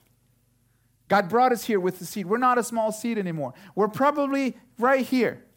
God brought us here with the seed. We're not a small seed anymore. We're probably right here,